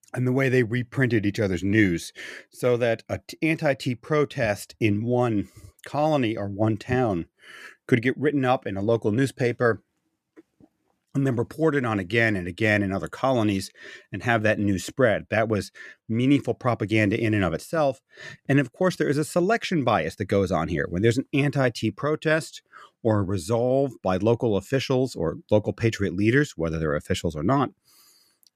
And the way they reprinted each other's news so that an anti T anti-T protest in one colony or one town could get written up in a local newspaper and then reported on again and again in other colonies and have that news spread. That was meaningful propaganda in and of itself. And of course, there is a selection bias that goes on here. When there's an anti T protest or a resolve by local officials or local patriot leaders, whether they're officials or not,